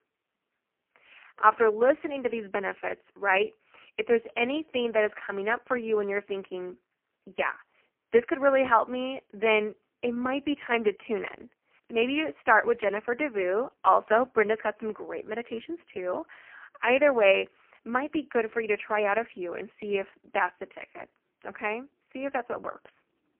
after listening to these benefits right if there's anything that is coming up for you and you're thinking yeah this could really help me then it might be time to tune in maybe to start with Jennifer DeVue. also Brenda's got some great meditations too either way might be good for you to try out a few and see if that's the ticket Okay, see if that's what works.